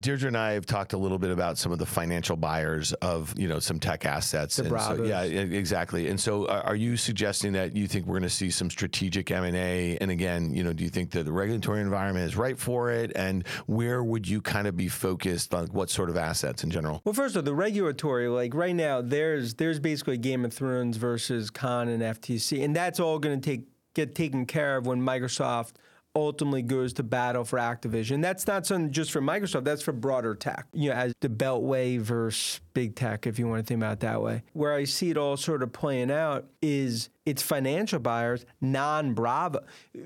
Deirdre and I have talked a little bit about some of the financial buyers of you know some tech assets. The and so, yeah, exactly. And so, are you suggesting that you think we're going to see some strategic M and A? And again, you know, do you think that the regulatory environment is right for it? And where would you kind of be focused on what sort of assets in general? Well, first of all, the regulatory, like right now, there's there's basically Game of Thrones versus Con and FTC, and that's all going to take get taken care of when Microsoft ultimately goes to battle for Activision. That's not something just for Microsoft, that's for broader tech. You know, as the Beltway versus big tech if you want to think about it that way. Where I see it all sort of playing out is it's financial buyers, non bravo